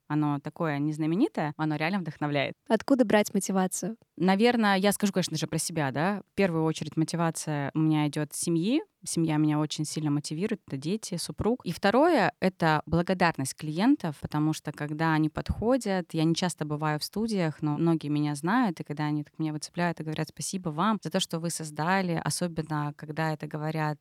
Оно такое незнаменитое, оно реально вдохновляет. Откуда брать мотивацию? Наверное, я скажу, конечно же, про себя. Да? В первую очередь, мотивация у меня идет семьи. Семья меня очень сильно мотивирует, это дети, супруг. И второе — это благодарность клиентов, потому что когда они подходят, я не часто бываю в студиях, но многие меня знают, и когда они так меня выцепляют и говорят спасибо вам за то, что вы создали, особенно когда это